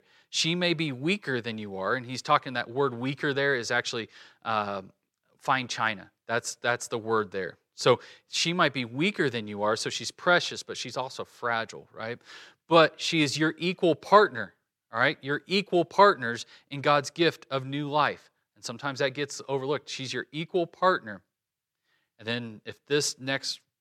she may be weaker than you are and he's talking that word weaker there is actually uh, fine china that's, that's the word there so she might be weaker than you are so she's precious but she's also fragile right but she is your equal partner all right your equal partners in god's gift of new life and sometimes that gets overlooked. She's your equal partner. And then, if this next